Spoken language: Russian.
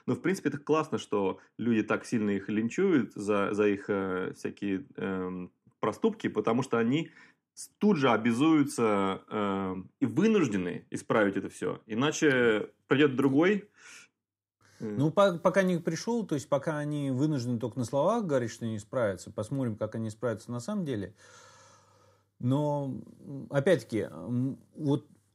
но в принципе это классно, что люди так сильно их линчуют за, за их э, всякие э, проступки, потому что они тут же обязуются и э, вынуждены исправить это все, иначе придет другой. Ну, пока не пришел, то есть пока они вынуждены только на словах говорить, что не справятся. Посмотрим, как они справятся на самом деле. Но, опять-таки, вот